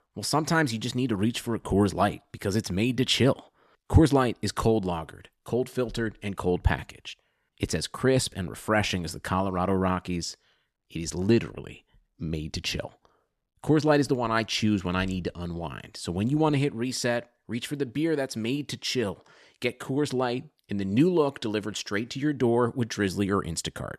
Well, sometimes you just need to reach for a Coors Light because it's made to chill. Coors Light is cold lagered, cold filtered, and cold packaged. It's as crisp and refreshing as the Colorado Rockies. It is literally made to chill. Coors Light is the one I choose when I need to unwind. So when you want to hit reset, reach for the beer that's made to chill. Get Coors Light in the new look delivered straight to your door with Drizzly or